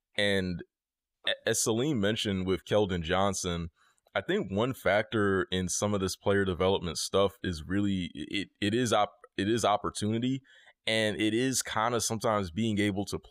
And as Salim mentioned with Keldon Johnson, I think one factor in some of this player development stuff is really it, it is op- it is opportunity. And it is kind of sometimes being able to